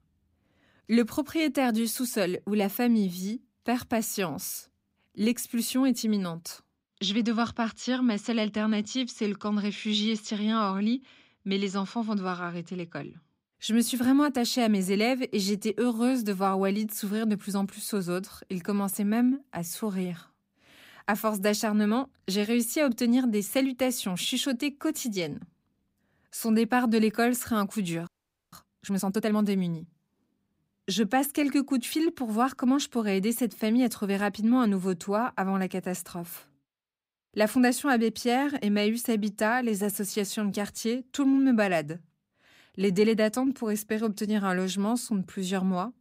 Le propriétaire du sous-sol où la famille vit perd patience. L'expulsion est imminente. Je vais devoir partir, ma seule alternative c'est le camp de réfugiés syriens à Orly, mais les enfants vont devoir arrêter l'école. Je me suis vraiment attachée à mes élèves et j'étais heureuse de voir Walid s'ouvrir de plus en plus aux autres. Il commençait même à sourire. À force d'acharnement, j'ai réussi à obtenir des salutations chuchotées quotidiennes. Son départ de l'école serait un coup dur. Je me sens totalement démunie. Je passe quelques coups de fil pour voir comment je pourrais aider cette famille à trouver rapidement un nouveau toit avant la catastrophe. La Fondation Abbé Pierre, Emmaüs Habitat, les associations de quartier, tout le monde me balade. Les délais d'attente pour espérer obtenir un logement sont de plusieurs mois,